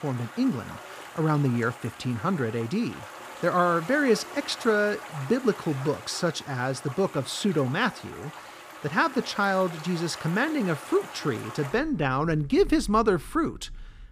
in england around the year fifteen hundred a d there are various extra biblical books such as the book of pseudo matthew that have the child jesus commanding a fruit tree to bend down and give his mother fruit